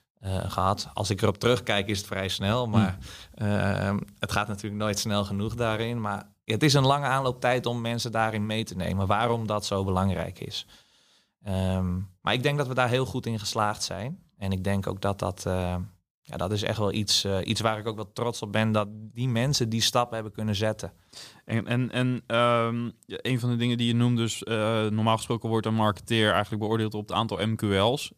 uh, gehad. Als ik erop terugkijk is het vrij snel, maar mm. uh, het gaat natuurlijk nooit snel genoeg daarin. Maar het is een lange aanlooptijd om mensen daarin mee te nemen, waarom dat zo belangrijk is. Um, maar ik denk dat we daar heel goed in geslaagd zijn. En ik denk ook dat dat, uh, ja, dat is echt wel iets, uh, iets waar ik ook wel trots op ben, dat die mensen die stap hebben kunnen zetten. En, en, en um, een van de dingen die je noemt, dus uh, normaal gesproken wordt een marketeer eigenlijk beoordeeld op het aantal MQL's.